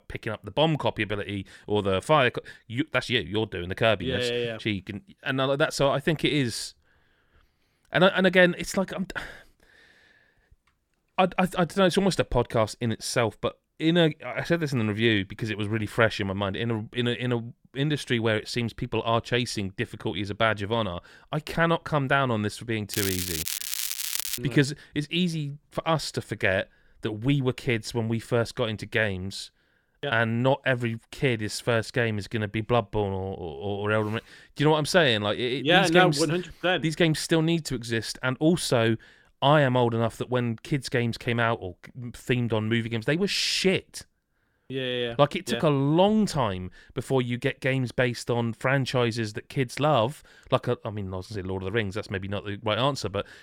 picking up the bomb copy ability or the fire co- you, that's you you're doing the kirby yeah she yeah, yeah. can and, and that so I think it is and I, and again it's like I'm, I, I i don't know it's almost a podcast in itself but in a I said this in the review because it was really fresh in my mind in a in a, in a industry where it seems people are chasing difficulty as a badge of honor I cannot come down on this for being too easy because it's easy for us to forget that we were kids when we first got into games, yeah. and not every kid's first game is going to be Bloodborne or, or, or Elderman. Do you know what I'm saying? Like, it, yeah, these, no, games, 100%. these games still need to exist. And also, I am old enough that when kids' games came out or themed on movie games, they were shit. Yeah, yeah, yeah, like it took yeah. a long time before you get games based on franchises that kids love. Like, a, I mean, I was gonna say Lord of the Rings. That's maybe not the right answer, but